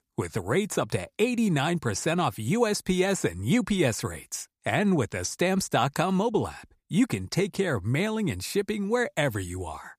With rates up to 89% off USPS and UPS rates. And with the Stamps.com mobile app, you can take care of mailing and shipping wherever you are.